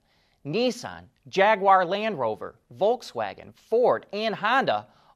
Nissan, Jaguar Land Rover, Volkswagen, Ford, and Honda